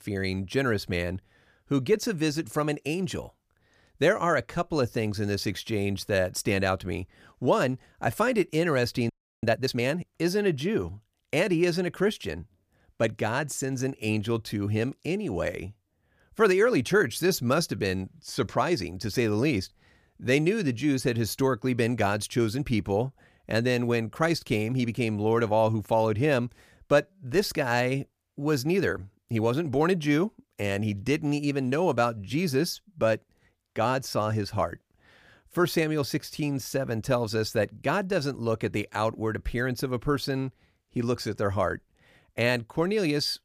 fearing, generous man who gets a visit from an angel. There are a couple of things in this exchange that stand out to me. One, I find it interesting that this man isn't a Jew, and he isn't a Christian, but God sends an angel to him anyway. For the early church, this must have been surprising, to say the least. They knew the Jews had historically been God's chosen people, and then when Christ came, he became Lord of all who followed him, but this guy was neither. He wasn't born a Jew, and he didn't even know about Jesus, but God saw his heart. 1 Samuel 16:7 tells us that God doesn't look at the outward appearance of a person, he looks at their heart. And Cornelius